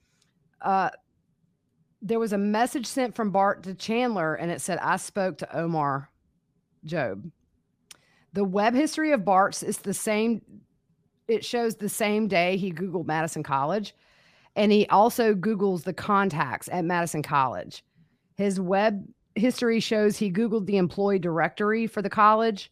there was a message sent from Bart to Chandler and it said, I spoke to Omar Job. The web history of Bart's is the same. It shows the same day he Googled Madison College and he also Googles the contacts at Madison College. His web history shows he Googled the employee directory for the college